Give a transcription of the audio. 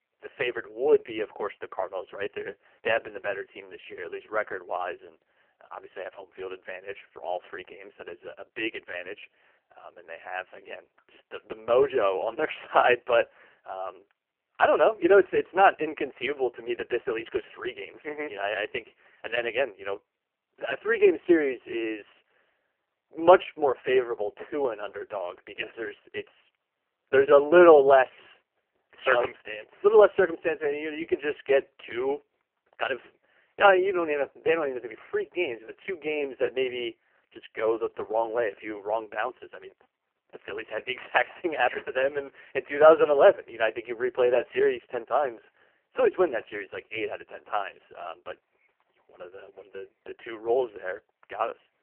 the favorite would be of course the Cardinals, right? They they have been the better team this year at least record wise and obviously have home field advantage for all three games that is a, a big advantage um, and they have again just the, the mojo on their side but um, i don't know you know it's it's not inconceivable to me that this at least goes three games mm-hmm. you know I, I think and then again you know a three game series is much more favorable to an underdog because yes. there's it's there's a little less circumstance um, little less circumstance and you know you can just get two kind of you know, you don't even have to, they don't even have to be freak games, but two games that maybe just go the, the wrong way, a few wrong bounces. i mean, the phillies had the exact thing happen sure. to them in, in 2011. You know, i think you replay that series 10 times. The phillies win that series like eight out of ten times, uh, but one of, the, one of the, the two roles there got us.